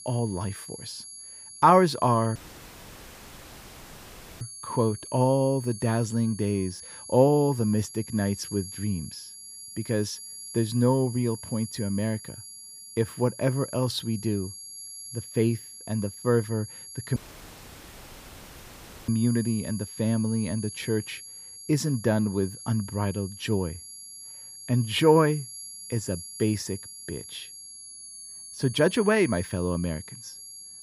all life force. Ours are, quote, all the dazzling days, all the mystic nights with dreams. Because there's no real point to America if whatever else we do, the faith and the fervor, the community and the family and the church, isn't done with unbridled joy. And joy is a basic bitch. So judge away, my fellow Americans,